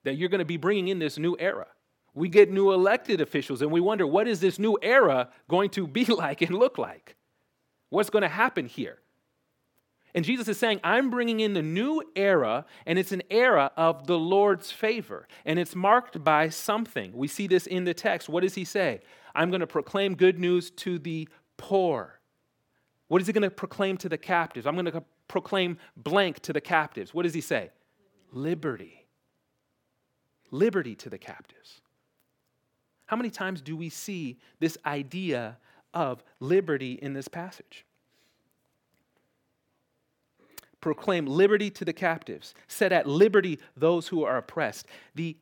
that you're going to be bringing in this new era we get new elected officials and we wonder, what is this new era going to be like and look like? What's going to happen here? And Jesus is saying, I'm bringing in the new era, and it's an era of the Lord's favor. And it's marked by something. We see this in the text. What does he say? I'm going to proclaim good news to the poor. What is he going to proclaim to the captives? I'm going to proclaim blank to the captives. What does he say? Liberty. Liberty, Liberty to the captives. How many times do we see this idea of liberty in this passage? Proclaim liberty to the captives, set at liberty those who are oppressed. The